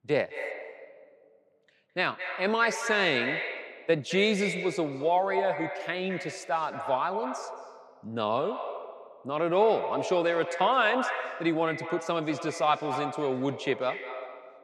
death now am i saying that jesus was a warrior who came to start violence no not at all i'm sure there are times that he wanted to put some of his disciples into a wood chipper